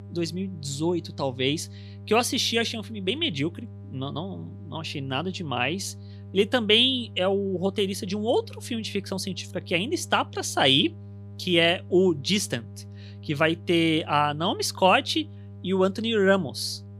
2018, talvez, que eu assisti, achei um filme bem medíocre, não, não não, achei nada demais. Ele também é o roteirista de um outro filme de ficção científica que ainda está para sair, que é o Distant, que vai ter a Naomi Scott e o Anthony Ramos.